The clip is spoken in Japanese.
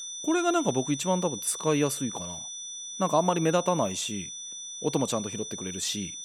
これがなんか僕一番多分使いやすいかな,なんかあんまり目立たないし音もちゃんと拾ってくれるし